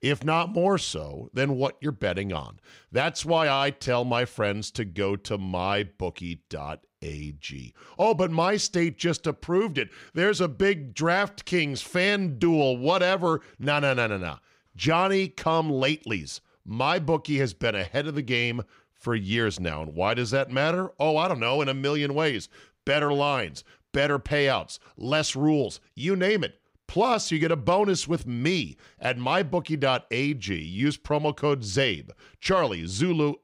if not more so, than what you're betting on. That's why I tell my friends to go to mybookie.com. A G. Oh, but my state just approved it. There's a big DraftKings fan duel, whatever. No, no, no, no, no. Johnny come lately's. My bookie has been ahead of the game for years now. And why does that matter? Oh, I don't know, in a million ways. Better lines, better payouts, less rules, you name it. Plus, you get a bonus with me at mybookie.ag. Use promo code ZABE, Charlie, Zulu,